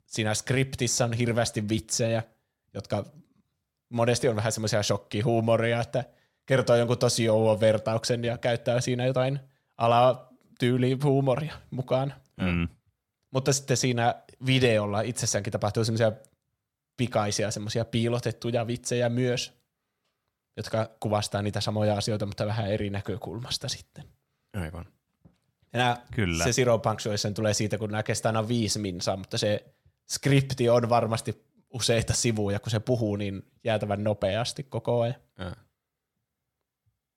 siinä skriptissä on hirveästi vitsejä jotka monesti on vähän semmoisia shokki että kertoo jonkun tosi tosijouon vertauksen ja käyttää siinä jotain ala-tyyli-huumoria mukaan. Mm. Mutta sitten siinä videolla itsessäänkin tapahtuu semmoisia pikaisia semmoisia piilotettuja vitsejä myös, jotka kuvastaa niitä samoja asioita, mutta vähän eri näkökulmasta sitten. Aivan. Ja Kyllä. se siropunks tulee siitä, kun nämä kestää noin viisi mutta se skripti on varmasti useita sivuja, kun se puhuu niin jäätävän nopeasti koko ajan. Ää.